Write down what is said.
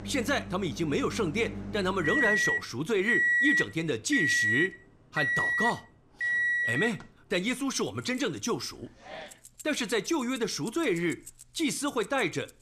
现在他们已经没有圣殿，但他们仍然守赎罪日一整天的进食和祷告。Amen。但耶稣是我们真正的救赎。但是在旧约的赎罪日，祭司会带着